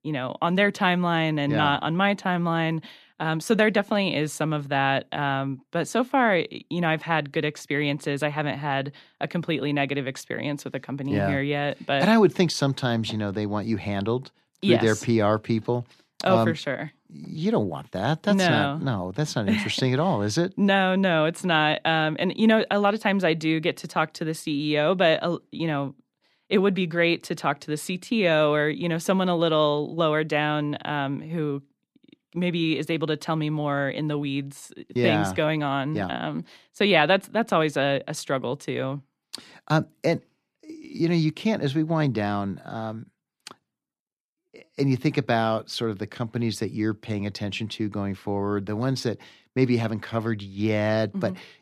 you know on their timeline and yeah. not on my timeline um, so there definitely is some of that um, but so far you know i've had good experiences i haven't had a completely negative experience with a company yeah. here yet but, but i would think sometimes you know they want you handled through yes. their pr people oh um, for sure you don't want that that's no. not no that's not interesting at all is it no no it's not um, and you know a lot of times i do get to talk to the ceo but uh, you know it would be great to talk to the cto or you know someone a little lower down um, who maybe is able to tell me more in the weeds yeah. things going on yeah. Um, so yeah that's that's always a, a struggle too um, and you know you can't as we wind down um, and you think about sort of the companies that you're paying attention to going forward the ones that maybe haven't covered yet mm-hmm. but